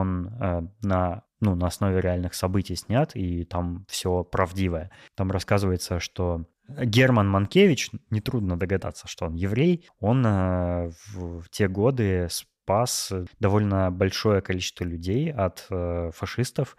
он на, ну, на основе реальных событий снят, и там все правдивое. Там рассказывается, что Герман Манкевич, нетрудно догадаться, что он еврей, он в те годы спас довольно большое количество людей от фашистов,